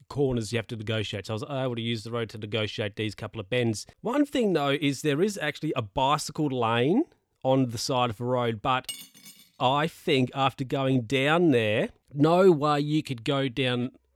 corners you have to negotiate, so I was able to use the road to negotiate these couple of bends. One thing though is there is actually a bicycle lane on the side of the road, but. I think after going down there, no way you could go down